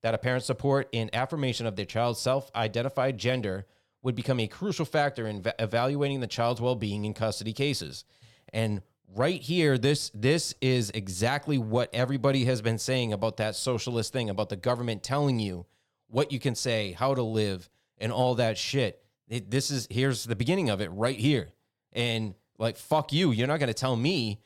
that a parent support in affirmation of their child's self-identified gender, would become a crucial factor in evaluating the child's well-being in custody cases. And right here this this is exactly what everybody has been saying about that socialist thing about the government telling you what you can say, how to live and all that shit. It, this is here's the beginning of it right here. And like fuck you, you're not going to tell me